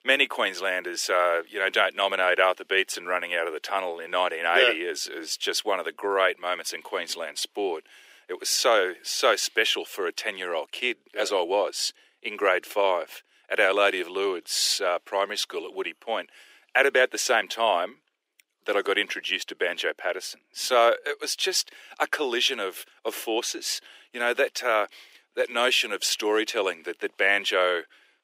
many Queenslanders uh, you know, don't nominate Arthur Beetson running out of the tunnel in 1980 yeah. as as just one of the great moments in Queensland sport. It was so so special for a ten-year-old kid, yeah. as I was in grade five at Our Lady of Lourdes uh, Primary School at Woody Point, at about the same time that I got introduced to Banjo Patterson. So it was just a collision of, of forces, you know that uh, that notion of storytelling that that Banjo